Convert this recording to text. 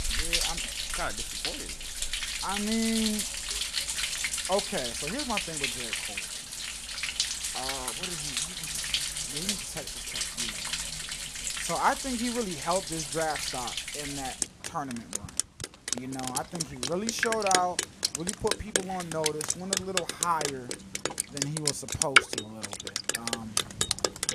Yeah, I'm, I'm kind of disappointed in him. I mean, Okay, so here's my thing with Jared Culver. Uh, what did he? He went to Texas. Yeah, he went to Texas Tech. Yeah. So I think he really helped his draft stock in that tournament run. You know, I think he really showed out, really put people on notice, went a little higher than he was supposed to a little bit. Um,